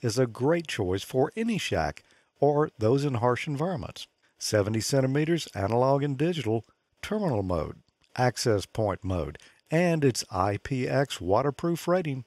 is a great choice for any shack or those in harsh environments. 70 centimeters analog and digital, terminal mode access point mode and its IPX waterproof rating.